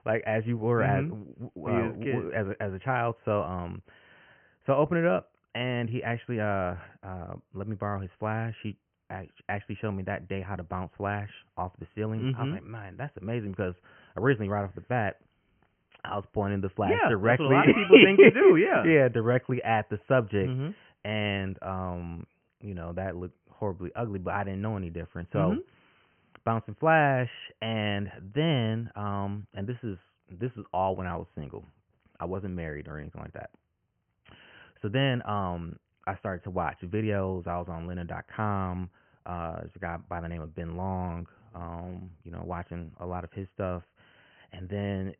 like as you were mm-hmm. as uh, a as, a, as a child. So um, so open it up. And he actually uh, uh, let me borrow his flash. He actually showed me that day how to bounce flash off the ceiling. Mm-hmm. I was like, "Man, that's amazing!" Because originally, right off the bat, I was pointing the flash directly. think do, yeah, directly at the subject, mm-hmm. and um, you know that looked horribly ugly. But I didn't know any different. So mm-hmm. bouncing flash, and then um, and this is this is all when I was single. I wasn't married or anything like that. So then, um, I started to watch videos. I was on Liner dot uh, There's a guy by the name of Ben Long. Um, you know, watching a lot of his stuff. And then